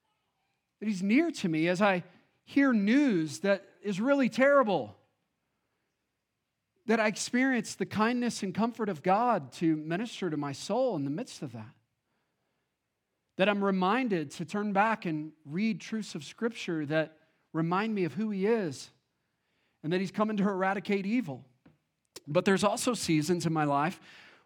That he's near to me as I hear news that is really terrible. That I experience the kindness and comfort of God to minister to my soul in the midst of that. That I'm reminded to turn back and read truths of Scripture that remind me of who He is and that He's coming to eradicate evil. But there's also seasons in my life